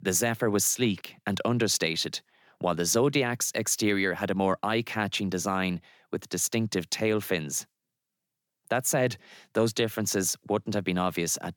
the Zephyr was sleek and understated, while the Zodiac's exterior had a more eye catching design with distinctive tail fins. That said, those differences wouldn't have been obvious at